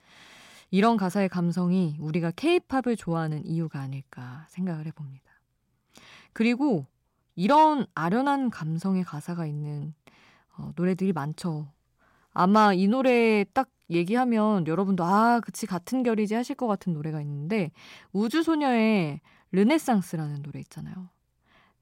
이런 가사의 감성이 우리가 케이팝을 좋아하는 이유가 아닐까 생각을 해봅니다. 그리고 이런 아련한 감성의 가사가 있는 어, 노래들이 많죠. 아마 이노래딱 얘기하면 여러분도, 아, 그치, 같은 결이지 하실 것 같은 노래가 있는데, 우주소녀의 르네상스라는 노래 있잖아요.